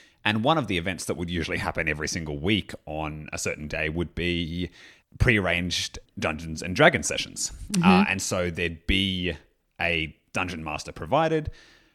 And one of the events that would usually happen every single week on a certain day would be pre arranged Dungeons and Dragons sessions. Mm-hmm. Uh, and so, there'd be a Dungeon Master provided,